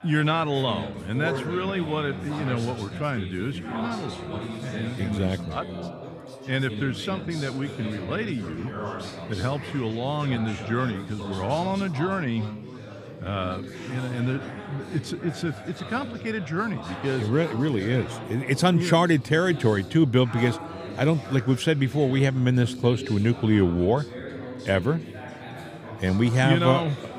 You're not alone, and that's really what it. You know what we're trying to do is, you're not alone in Exactly, in these and if there's something that we can relay to you that helps you along in this journey, because we're all on a journey. Uh, you know, and there, it's it's a it's a complicated journey because it re- really is. It, it's uncharted yeah. territory too, Bill. Because I don't like we've said before, we haven't been this close to a nuclear war ever, and we have you know, uh,